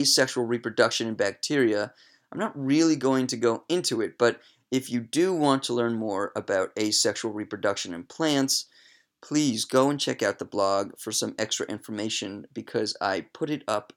reproduction in bacteria i'm not really going to go into it but if you do want to learn more about asexual reproduction in plants please go and check out the blog for some extra information because i put it up